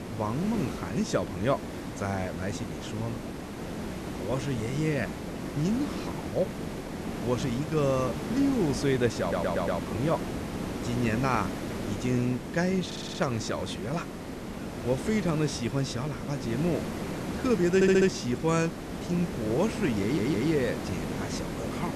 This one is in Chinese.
王梦涵小朋友在来信里说：“博士爷爷，您好，我是一个六岁的小朋友，今年呐已经该上小学了。我非常的喜欢小喇叭节目，特别的喜欢。”听博士爷爷解答小问号